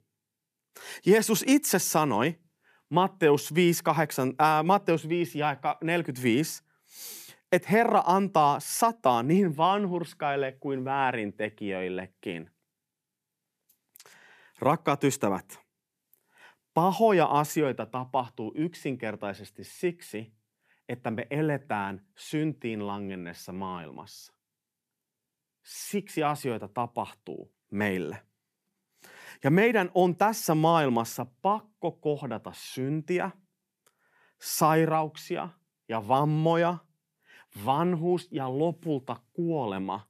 Jeesus itse sanoi, Matteus 5 ja äh, Matt. 45, että Herra antaa sataa niin vanhurskaille kuin väärintekijöillekin. Rakkaat ystävät, pahoja asioita tapahtuu yksinkertaisesti siksi, että me eletään syntiin langennessa maailmassa. Siksi asioita tapahtuu meille. Ja meidän on tässä maailmassa pakko kohdata syntiä, sairauksia ja vammoja, vanhuus ja lopulta kuolema,